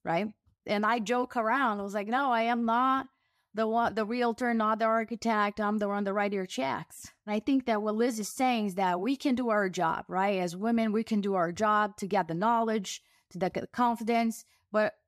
right? And I joke around. I was like, no, I am not the one, the realtor, not the architect. I'm the one that the right your checks. And I think that what Liz is saying is that we can do our job, right? As women, we can do our job to get the knowledge, to get the confidence but